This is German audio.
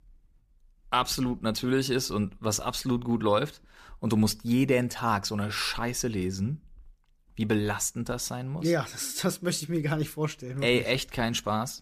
absolut natürlich ist und was absolut gut läuft, und du musst jeden Tag so eine Scheiße lesen wie belastend das sein muss. Ja, das, das möchte ich mir gar nicht vorstellen. Wirklich. Ey, echt kein Spaß.